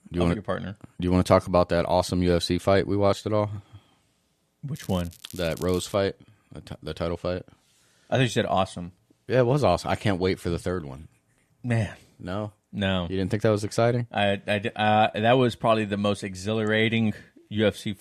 do wanna, with your partner. Do you want to talk about that awesome UFC fight we watched at all? Which one? That Rose fight, the, t- the title fight. I think you said awesome. Yeah, it was awesome. I can't wait for the third one. Man, no. No, you didn't think that was exciting. I, I, uh, that was probably the most exhilarating UFC